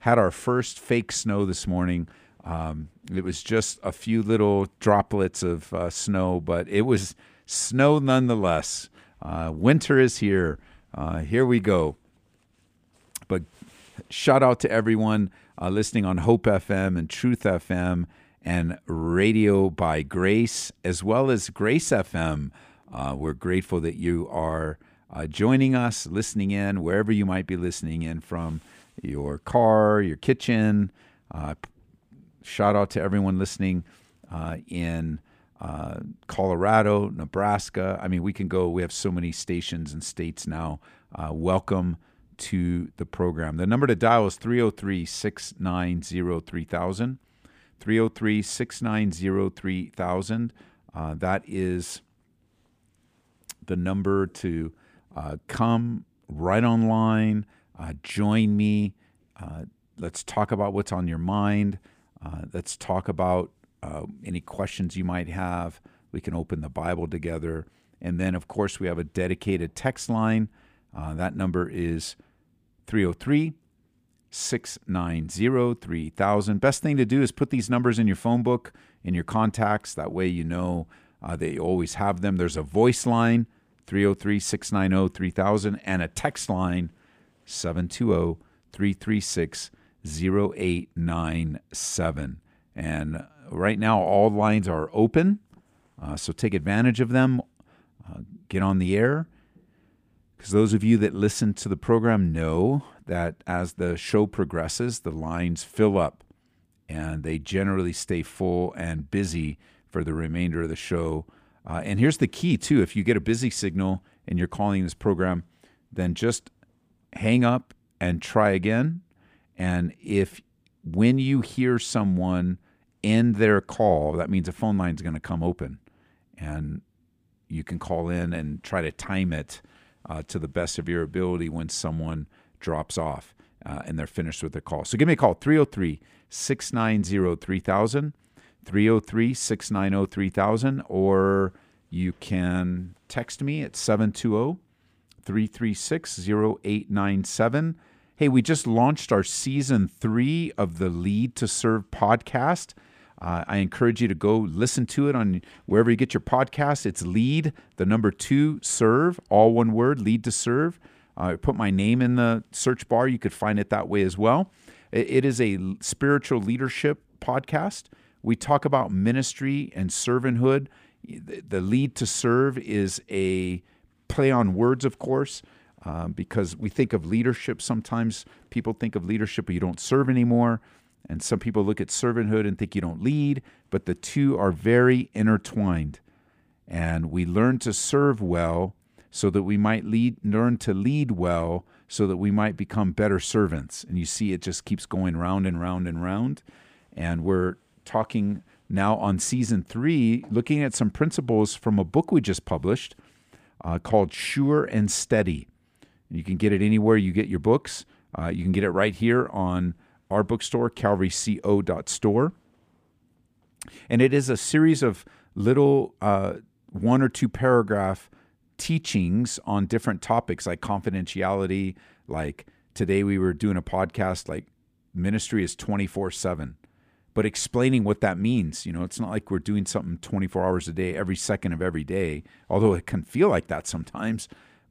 had our first fake snow this morning um, it was just a few little droplets of uh, snow but it was snow nonetheless uh, winter is here uh, here we go but shout out to everyone uh, listening on Hope FM and Truth FM and Radio by Grace as well as Grace FM. Uh, we're grateful that you are uh, joining us, listening in wherever you might be listening in from your car, your kitchen. Uh, shout out to everyone listening uh, in uh, Colorado, Nebraska. I mean, we can go. We have so many stations and states now. Uh, welcome. To the program. The number to dial is 303 690 303 690 That is the number to uh, come right online, uh, join me. Uh, let's talk about what's on your mind. Uh, let's talk about uh, any questions you might have. We can open the Bible together. And then, of course, we have a dedicated text line. Uh, that number is 303 690 3000. Best thing to do is put these numbers in your phone book, in your contacts. That way you know uh, they always have them. There's a voice line, 303 690 3000, and a text line, 720 336 0897. And right now, all lines are open. Uh, so take advantage of them. Uh, get on the air because those of you that listen to the program know that as the show progresses the lines fill up and they generally stay full and busy for the remainder of the show uh, and here's the key too if you get a busy signal and you're calling this program then just hang up and try again and if when you hear someone end their call that means a phone line is going to come open and you can call in and try to time it uh, to the best of your ability when someone drops off uh, and they're finished with their call. So give me a call, 303 690 3000, 303 690 3000, or you can text me at 720 336 0897. Hey, we just launched our season three of the Lead to Serve podcast. Uh, I encourage you to go listen to it on wherever you get your podcast. It's lead, the number two, serve, all one word, lead to serve. I uh, put my name in the search bar. You could find it that way as well. It, it is a spiritual leadership podcast. We talk about ministry and servanthood. The lead to serve is a play on words, of course, uh, because we think of leadership sometimes. People think of leadership, but you don't serve anymore. And some people look at servanthood and think you don't lead, but the two are very intertwined. And we learn to serve well so that we might lead, learn to lead well so that we might become better servants. And you see it just keeps going round and round and round. And we're talking now on season three, looking at some principles from a book we just published uh, called Sure and Steady. You can get it anywhere you get your books, uh, you can get it right here on our bookstore calvaryco.store and it is a series of little uh, one or two paragraph teachings on different topics like confidentiality like today we were doing a podcast like ministry is 24/7 but explaining what that means you know it's not like we're doing something 24 hours a day every second of every day although it can feel like that sometimes